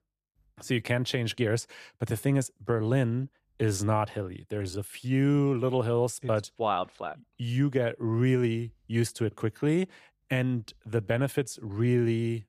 so you can change gears but the thing is berlin is not hilly there's a few little hills it's but wild flat you get really used to it quickly and the benefits really